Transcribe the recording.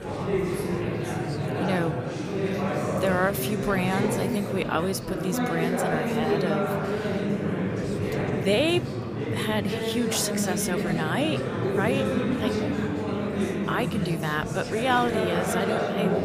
you know there are a few brands i think we always put these brands in our head of they had huge success overnight right like i can do that but reality is i don't i